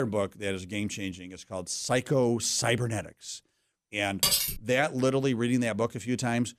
book that is game changing. It's called Psycho Cybernetics. And that literally, reading that book a few times,